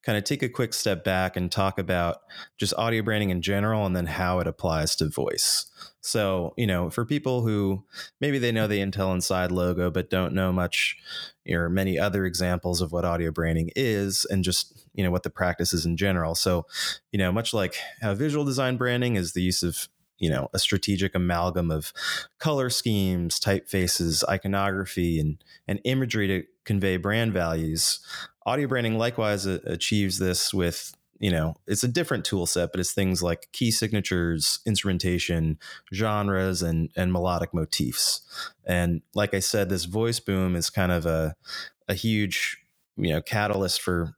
kind of take a quick step back and talk about just audio branding in general and then how it applies to voice. So, you know, for people who maybe they know the Intel Inside logo, but don't know much or you know, many other examples of what audio branding is and just, you know, what the practice is in general. So, you know, much like how visual design branding is the use of you know, a strategic amalgam of color schemes, typefaces, iconography, and, and imagery to convey brand values. Audio branding likewise a- achieves this with, you know, it's a different tool set, but it's things like key signatures, instrumentation, genres, and, and melodic motifs. And like I said, this voice boom is kind of a, a huge, you know, catalyst for,